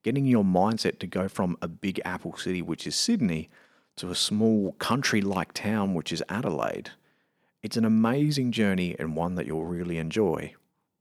Getting your mindset to go from a big Apple city, which is Sydney, to a small country like town, which is Adelaide. It's an amazing journey and one that you'll really enjoy.